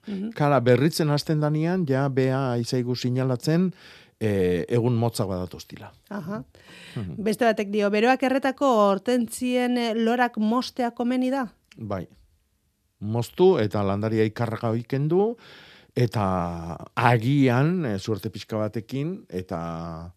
Kala, berritzen hasten danian, ja, bea, izaigu sinalatzen, e, egun motza badat ostila. Mm -hmm. Beste batek dio, beroak erretako hortentzien lorak mostea komeni da? Bai. Mostu, eta landaria ikarraga du, eta agian, e, suerte pixka batekin, eta